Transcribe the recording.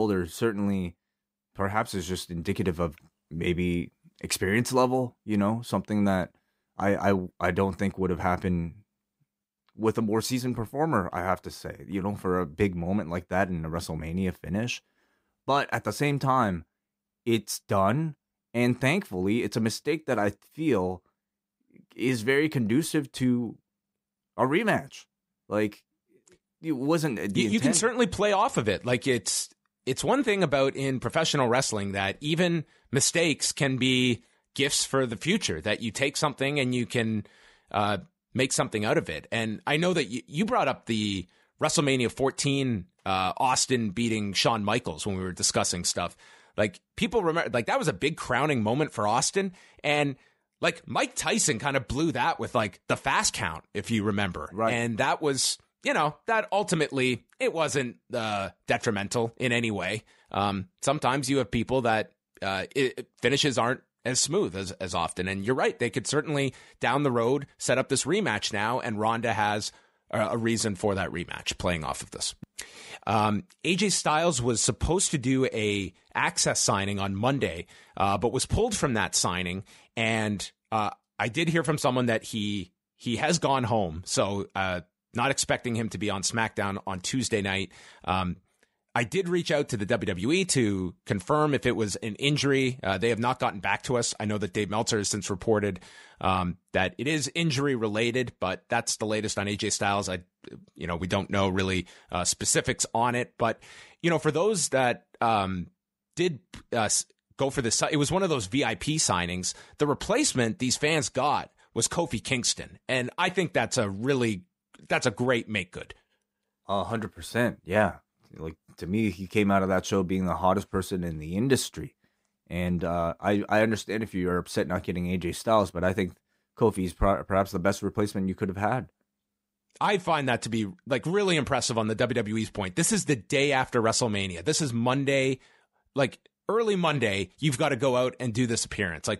certainly perhaps is just indicative of maybe experience level, you know, something that I, I I don't think would have happened with a more seasoned performer, I have to say, you know, for a big moment like that in a WrestleMania finish. But at the same time, it's done. And thankfully it's a mistake that I feel is very conducive to a rematch. Like you wasn't. The you can certainly play off of it. Like it's, it's one thing about in professional wrestling that even mistakes can be gifts for the future. That you take something and you can uh, make something out of it. And I know that you, you brought up the WrestleMania 14, uh, Austin beating Shawn Michaels when we were discussing stuff. Like people remember, like that was a big crowning moment for Austin. And like Mike Tyson kind of blew that with like the fast count, if you remember. Right, and that was you know, that ultimately it wasn't, uh, detrimental in any way. Um, sometimes you have people that, uh, it, finishes aren't as smooth as, as often. And you're right. They could certainly down the road, set up this rematch now. And Rhonda has uh, a reason for that rematch playing off of this. Um, AJ Styles was supposed to do a access signing on Monday, uh, but was pulled from that signing. And, uh, I did hear from someone that he, he has gone home. So, uh, not expecting him to be on SmackDown on Tuesday night. Um, I did reach out to the WWE to confirm if it was an injury. Uh, they have not gotten back to us. I know that Dave Meltzer has since reported um, that it is injury related, but that's the latest on AJ Styles. I, you know, we don't know really uh, specifics on it. But you know, for those that um, did uh, go for this, it was one of those VIP signings. The replacement these fans got was Kofi Kingston, and I think that's a really that's a great make good a hundred percent yeah like to me he came out of that show being the hottest person in the industry and uh i i understand if you're upset not getting aj styles but i think kofi is pr- perhaps the best replacement you could have had i find that to be like really impressive on the wwe's point this is the day after wrestlemania this is monday like early monday you've got to go out and do this appearance